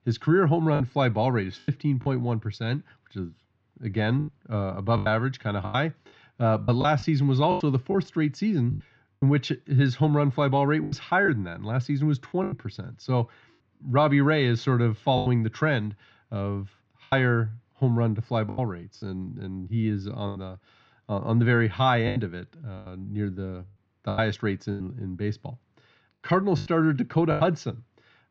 His career home run fly ball rate is 15.1%, which is, again, uh, above average, kind of high. Uh, but last season was also the fourth straight season in which his home run fly ball rate was higher than that. And last season was 20%. So Robbie Ray is sort of following the trend of higher home run to fly ball rates, and, and he is on the. Uh, on the very high end of it, uh, near the, the highest rates in, in baseball. Cardinal starter Dakota Hudson